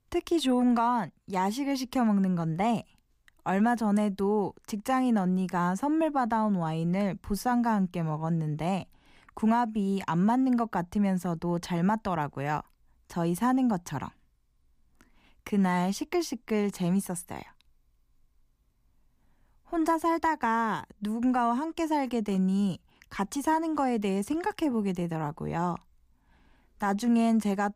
특히 좋은 건 야식을 시켜 먹는 건데 얼마 전에도 직장인 언니가 선물 받아온 와인을 보쌈과 함께 먹었는데 궁합이 안 맞는 것 같으면서도 잘 맞더라고요. 저희 사는 것처럼 그날 시끌시끌 재밌었어요. 혼자 살다가 누군가와 함께 살게 되니 같이 사는 거에 대해 생각해보게 되더라고요. 나중엔 제가